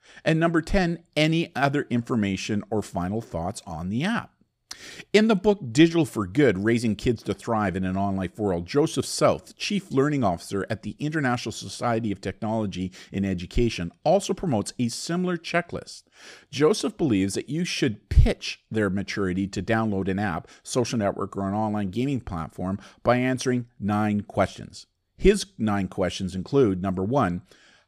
And number 10, any other information or final thoughts on the app? In the book Digital for Good Raising Kids to Thrive in an Online World joseph south chief learning officer at the international society of technology in education also promotes a similar checklist joseph believes that you should pitch their maturity to download an app social network or an online gaming platform by answering nine questions his nine questions include number 1